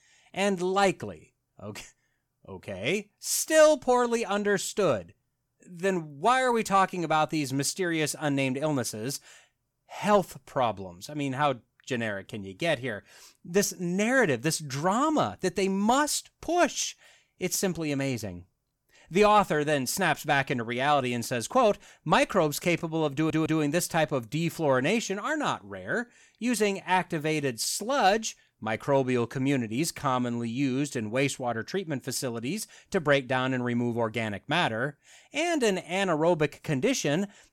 And likely. Okay. Okay. Still poorly understood. Then why are we talking about these mysterious unnamed illnesses? Health problems. I mean, how generic can you get here? This narrative, this drama that they must push, it's simply amazing. The author then snaps back into reality and says, quote, microbes capable of doing this type of defluorination are not rare. Using activated sludge, microbial communities commonly used in wastewater treatment facilities to break down and remove organic matter, and in anaerobic condition,